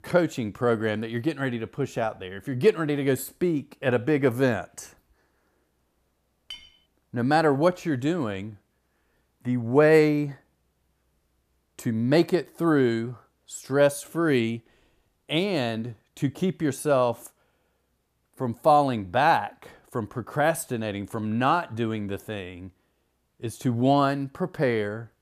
coaching program that you're getting ready to push out there, if you're getting ready to go speak at a big event, no matter what you're doing, the way to make it through stress free and to keep yourself from falling back, from procrastinating, from not doing the thing, is to one, prepare,